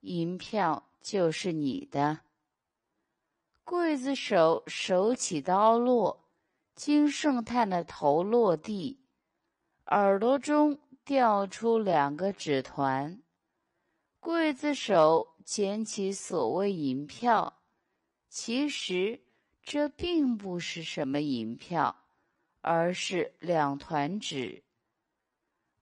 银票就是你的。”刽子手手起刀落，金圣叹的头落地，耳朵中掉出两个纸团。刽子手捡起所谓银票，其实。这并不是什么银票，而是两团纸